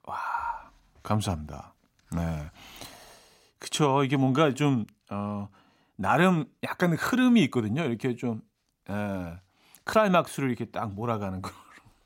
와. 감사합니다. 네. 그죠 이게 뭔가 좀, 어, 나름 약간 흐름이 있거든요. 이렇게 좀, 예, 크라이막스를 이렇게 딱 몰아가는 걸로.